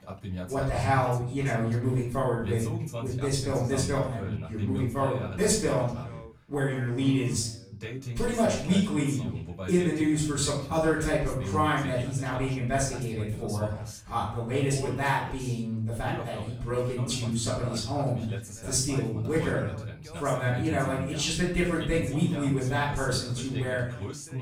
What the hell? You know, you're moving forward with with this film, this film, and you're moving forward with this film, where your lead is pretty much weekly. In the news for some other type of crime that he's now being investigated for. Uh, the latest with that being the fact that he broke into somebody's home to steal liquor from them. You know, like it's just a different thing weekly with that person to where